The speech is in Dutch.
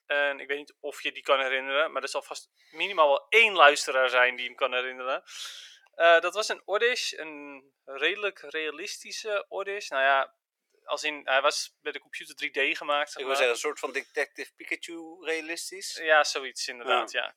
en ik weet niet of je die kan herinneren. maar er zal vast minimaal wel één luisteraar zijn die hem kan herinneren. Uh, dat was een Ordish. een redelijk realistische Ordish. Nou ja, als in, hij was bij de computer 3D gemaakt. Ik wil zeggen, een soort van Detective Pikachu-realistisch. Ja, zoiets inderdaad. Mm. Ja,